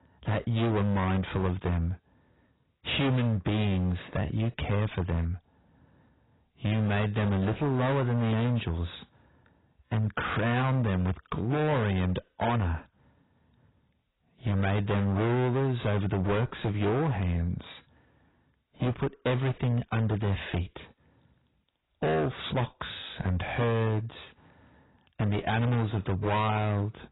that you are mindful of them human beings that you care for them you made them a little lower than the angels and crowned them with glory and honor you made them rulers over the works of your hands you put everything under their feet all flocks and herds, and the animals of the wild,